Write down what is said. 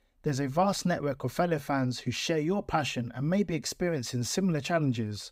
There's a vast network of fellow fans who share your passion and may be experiencing similar challenges.